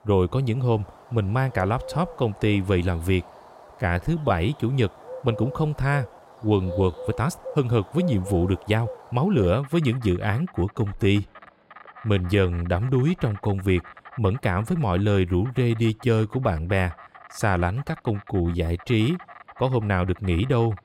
Rồi có những hôm mình mang cả laptop công ty về làm việc. Cả thứ bảy, chủ nhật, mình cũng không tha, quần quật với task, hừng hực với nhiệm vụ được giao, máu lửa với những dự án của công ty. Mình dần đắm đuối trong công việc, mẫn cảm với mọi lời rủ rê đi chơi của bạn bè, xà lánh các công cụ giải trí. Có hôm nào được nghỉ đâu